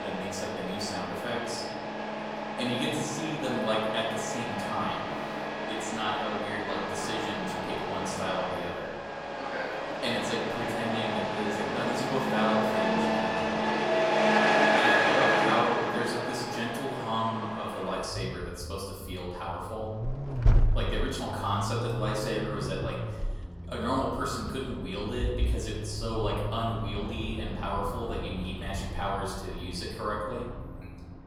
and makes like the new sound effects, and you get to see them like at the same time it's not a weird like decision to pick one style or the other okay and it's like pretending it is like no these are both valid things you can enjoy and i love how there's like this gentle hum of the lightsaber that's supposed to feel powerful like the original concept of the lightsaber was that like a normal person couldn't wield it because it's so like unwieldy and powerful that you need magic powers to use it correctly